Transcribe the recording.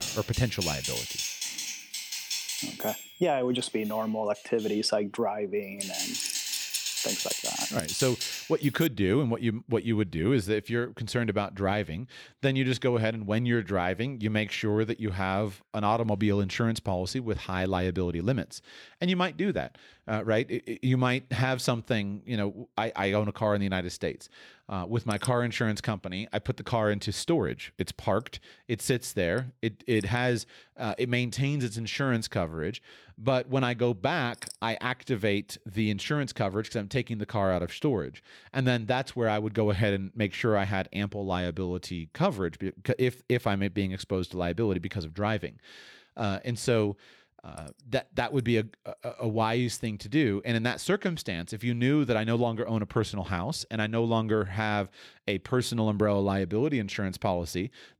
or potential liability? Okay. Yeah, it would just be normal activities like driving and. Things like that. All right. So, what you could do and what you what you would do is that if you're concerned about driving, then you just go ahead and when you're driving, you make sure that you have an automobile insurance policy with high liability limits. And you might do that, uh, right? It, it, you might have something, you know, I, I own a car in the United States. Uh, with my car insurance company, I put the car into storage. It's parked, it sits there, it, it, has, uh, it maintains its insurance coverage. But when I go back, I activate the insurance coverage because I'm Taking the car out of storage, and then that's where I would go ahead and make sure I had ample liability coverage if if I'm being exposed to liability because of driving, uh, and so. Uh, that that would be a, a, a wise thing to do. And in that circumstance, if you knew that I no longer own a personal house and I no longer have a personal umbrella liability insurance policy,